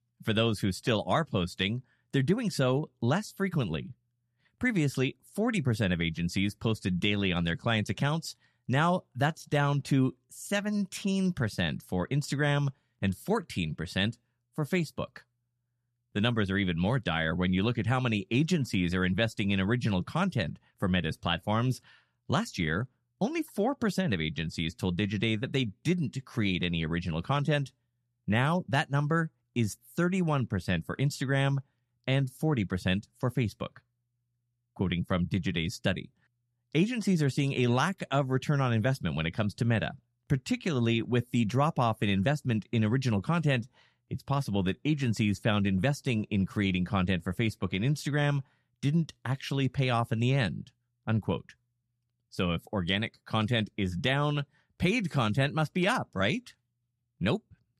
for those who still are posting they're doing so less frequently previously 40% of agencies posted daily on their clients' accounts now that's down to 17% for instagram and 14% for facebook the numbers are even more dire when you look at how many agencies are investing in original content for metas platforms last year only 4% of agencies told digiday that they didn't create any original content now that number is 31% for Instagram and 40% for Facebook. Quoting from Digiday's study. Agencies are seeing a lack of return on investment when it comes to meta, particularly with the drop off in investment in original content. It's possible that agencies found investing in creating content for Facebook and Instagram didn't actually pay off in the end. Unquote. So if organic content is down, paid content must be up, right? Nope